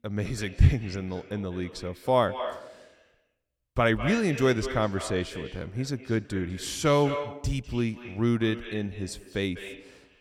amazing things in the in the league so far. But I really enjoyed this conversation with him. He's a good dude. He's so deeply rooted in his faith.